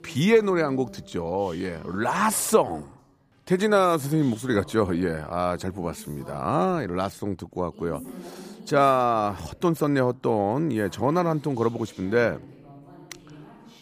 비의 노래 한곡 듣죠. 예, 라송 태진아 선생님 목소리 같죠. 예, 아, 잘 뽑았습니다. 라송 듣고 왔고요. 자, 헛돈 썬네, 헛돈. 예, 전화 한통 걸어보고 싶은데,